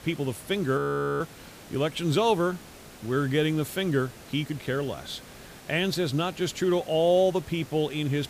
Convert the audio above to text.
people the finger? The election's over. We're getting the finger. He could care less. And says not just Trudeau all the people in his